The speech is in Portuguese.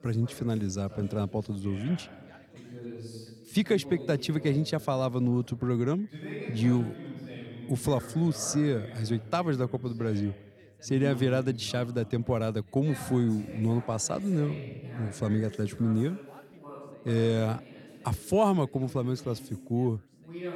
gente finalizar, para entrar na pauta dos ouvintes, fica a expectativa que a gente já falava no outro programa, de o, o Flaflu ser as oitavas da Copa do Brasil. Seria a virada de chave da temporada, como foi no ano passado, né, no Flamengo Atlético Mineiro. É, a forma como o Flamengo se classificou,